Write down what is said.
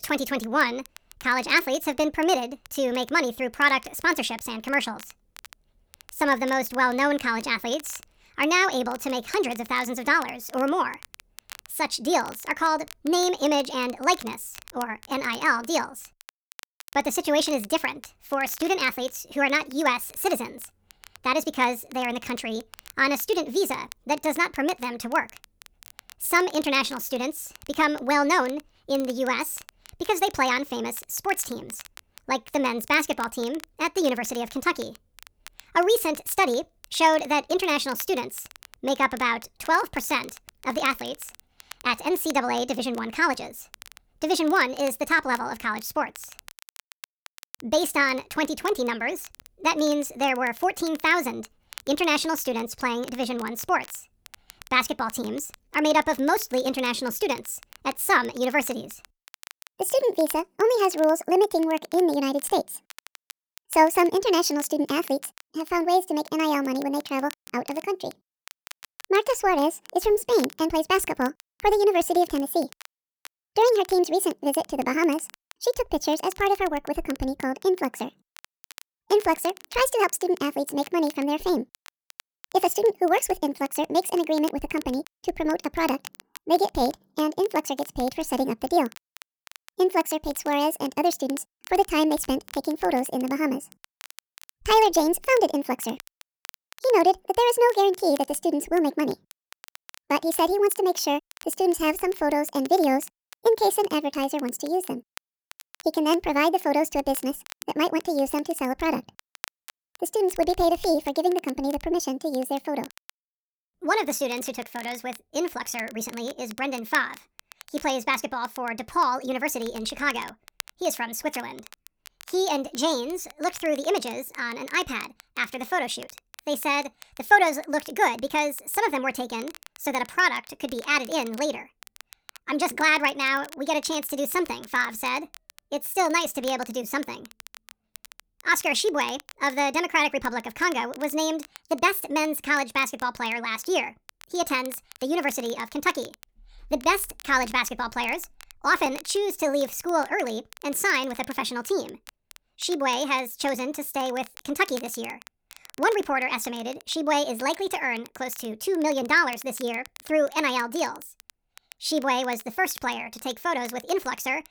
college athletes have been permitted to make money through product sponsorships and commercials. Some of the most well known college athletes are now able to make hundreds of thousands of dollars or more. Such deals are called. Name, Image, and Likeness, or NIL, deals. But the situation is different for student athletes who are not U.S. citizens. That is because they are in the country on a student visa that does not permit them to work. Some international students become well known in the U.S because they play on famous sports teams like the men's basketball team at the university of kentucky a recent study showed that international students make up about 12% of the athletes at ncaa division 1 colleges division 1 is the top level of college sports Based on 2020 numbers, that means there were 14,000 international students playing Division I sports. Basketball teams are made up of mostly international students at some universities. The student visa only has rules limiting work in the United States, so, some international student athletes have found ways to make NIL money when they travel out of the country. Marta Suarez is from Spain and plays basketball for the University of Tennessee. During her team's recent visit to the Bahamas, she took pictures as part of her work with a company called Influxer. Influxer tries to help student athletes make money from their fame. If a student who works with Influxor makes an agreement with a company to promote a product, they get paid and Influxor gets paid for setting up the deal. Influxor paid Suarez and other students for the time they spent taking photos in the Bahamas. Tyler Janes founded Influxor. He noted that there is no guarantee that the students will make money. But he said he wants to make sure the students have some photos and videos, in case an advertiser wants to use them. He can then provide the photos to a business that might want to use them to sell a product. The students would be paid a fee for giving the company the permission to use their photo. One of the students who took photos with Influxer recently is Brendan Fav. He plays basketball for DePaul University in Chicago. He is from Switzerland. He and Janes looked through the images on an iPad after the photo shoot. They said the photos looked good because some of them were taken so that a product could be added in later. I'm just glad right now we get a chance to do something, Fav said. It's still nice to be able to do something. Oscar Shibwe of the Democratic Republic of Congo was named the best men's college basketball player last year. He attends the University of Kentucky. The best college basketball players often choose to leave school early and sign with a professional team. Shibwe has chosen to stay with Kentucky this year. One reporter estimated Shibwe is likely to earn close to $2 million this year through NIL deals. Shibwe was the first player to take photos with Influxer